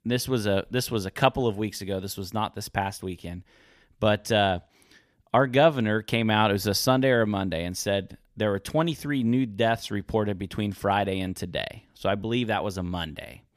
this was a this was a couple of weeks ago, this was not this past weekend, but uh, our governor came out it was a Sunday or a Monday and said there were twenty three new deaths reported between Friday and today, so I believe that was a Monday.